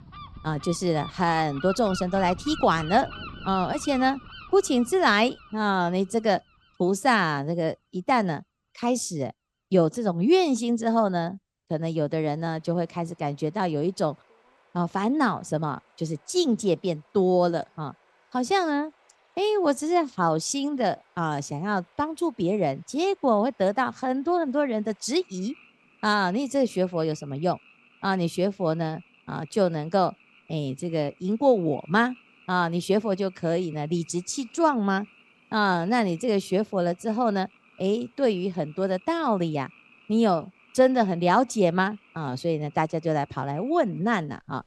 啊，就是很多众生都来踢馆了。哦，而且呢，不请自来。啊，你这个菩萨、啊，这个一旦呢开始有这种怨心之后呢，可能有的人呢就会开始感觉到有一种啊烦恼，什么就是境界变多了啊，好像呢，哎，我只是好心的啊，想要帮助别人，结果会得到很多很多人的质疑啊。你这个学佛有什么用啊？你学佛呢啊就能够哎这个赢过我吗？啊，你学佛就可以呢？理直气壮吗？啊，那你这个学佛了之后呢？哎，对于很多的道理呀、啊，你有真的很了解吗？啊，所以呢，大家就来跑来问难了